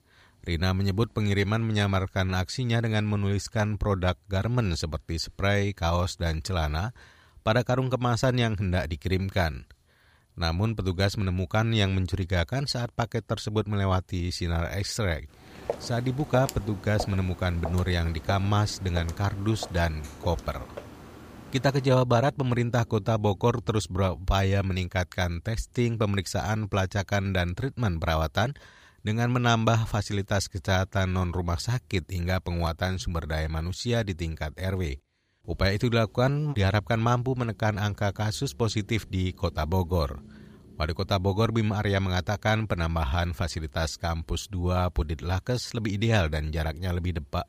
Rina menyebut pengiriman menyamarkan aksinya dengan menuliskan produk garmen seperti spray, kaos, dan celana, pada karung kemasan yang hendak dikirimkan. Namun petugas menemukan yang mencurigakan saat paket tersebut melewati sinar X-ray. Saat dibuka, petugas menemukan benur yang dikemas dengan kardus dan koper. Kita ke Jawa Barat, pemerintah Kota Bogor terus berupaya meningkatkan testing, pemeriksaan, pelacakan dan treatment perawatan dengan menambah fasilitas kesehatan non rumah sakit hingga penguatan sumber daya manusia di tingkat RW. Upaya itu dilakukan diharapkan mampu menekan angka kasus positif di Kota Bogor. Wali Kota Bogor Bima Arya mengatakan penambahan fasilitas kampus 2 Pudit Lakes lebih ideal dan jaraknya lebih